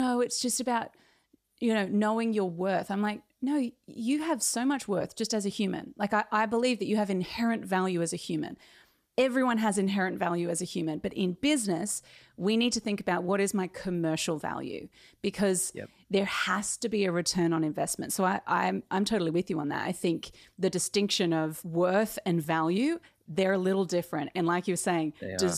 it's just about you know knowing your worth i'm like no you have so much worth just as a human like i, I believe that you have inherent value as a human Everyone has inherent value as a human, but in business, we need to think about what is my commercial value, because yep. there has to be a return on investment. So I, I'm I'm totally with you on that. I think the distinction of worth and value, they're a little different. And like you were saying,